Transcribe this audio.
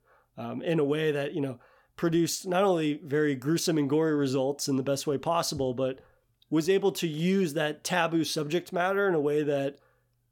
um, in a way that, you know, produced not only very gruesome and gory results in the best way possible, but was able to use that taboo subject matter in a way that